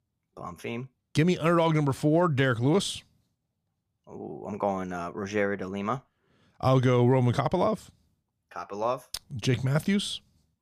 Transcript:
bomfim Give me underdog number four, Derek Lewis. Ooh, I'm going uh, Rogério Lima. I'll go Roman Koppelov. Koppelov. Jake Matthews.